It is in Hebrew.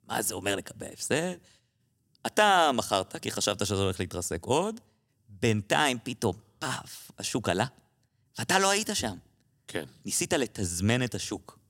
מה זה אומר לקבע הפסד? אתה מכרת כי חשבת שזה הולך להתרסק עוד. בינתיים פתאום, פאף, השוק עלה. ואתה לא היית שם. כן. ניסית לתזמן את השוק.